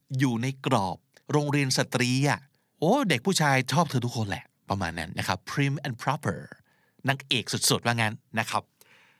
อยู่ในกรอบโรงเรียนสตรีอ่ะโอ้เด็กผู้ชายชอบเธอทุกคนแหละประมาณนั้นนะครับ prim and proper นักเอกสุดๆว่าง,งั้นนะครับ